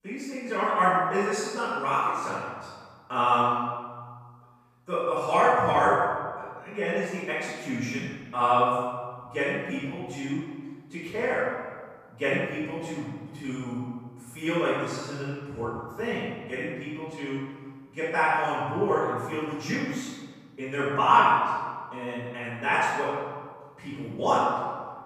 These things aren't. Are this is not rocket science. Um... The, the hard part again is the execution of getting people to to care, getting people to to feel like this is an important thing, getting people to get back on board and feel the juice in their bodies, and and that's what people want.